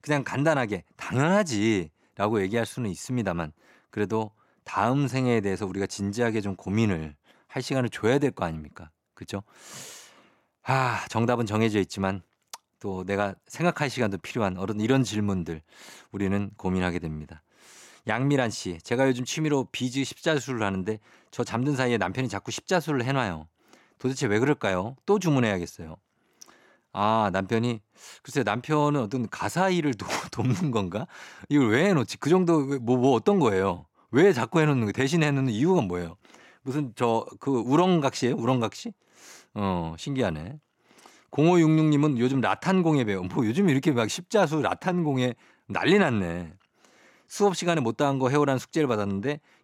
그냥 간단하게 당연하지라고 얘기할 수는 있습니다만 그래도 다음 생에 대해서 우리가 진지하게 좀 고민을 할 시간을 줘야 될거 아닙니까? 그죠? 하 아, 정답은 정해져 있지만. 또 내가 생각할 시간도 필요한 이런 이런 질문들 우리는 고민하게 됩니다. 양미란 씨, 제가 요즘 취미로 비즈 십자수를 하는데 저 잠든 사이에 남편이 자꾸 십자수를 해 놔요. 도대체 왜 그럴까요? 또 주문해야겠어요. 아, 남편이 글쎄 남편은 어떤 가사일을 돕는 건가? 이걸 왜해 놓지? 그 정도 뭐뭐 어떤 거예요? 왜 자꾸 해놓는 거예요 대신 해 놓는 이유가 뭐예요? 무슨 저그 우렁각시, 요 우렁각시. 어, 신기하네. 0566님은 요즘 라탄공예 배우뭐 요즘 이렇게 막 십자수 라탄공예 난리 났네. 수업시간에 못다한거 해오라는 숙제를 받았는데